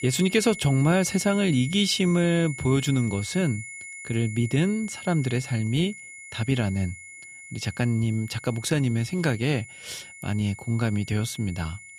예수님께서 정말 세상을 이기심을 보여주는 것은 그를 믿은 사람들의 삶이 답이라는 우리 작가님, 작가 목사님의 생각에 많이 공감이 되었습니다.